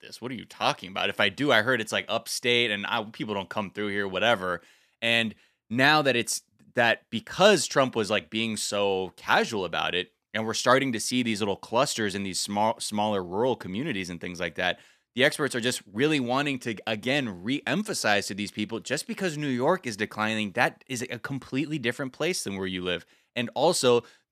this. What are you talking about? If I do, I heard it's like upstate, and I, people don't come through here, whatever. And now that it's that because Trump was like being so casual about it and we're starting to see these little clusters in these small smaller rural communities and things like that, the experts are just really wanting to again re emphasize to these people just because New York is declining, that is a completely different place than where you live. And also,